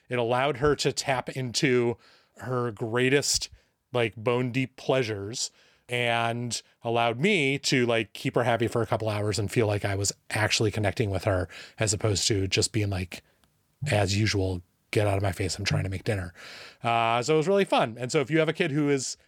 it allowed her to tap into her greatest like bone deep pleasures and allowed me to like keep her happy for a couple hours and feel like i was actually connecting with her as opposed to just being like as usual Get out of my face! I'm trying to make dinner, uh, so it was really fun. And so, if you have a kid who is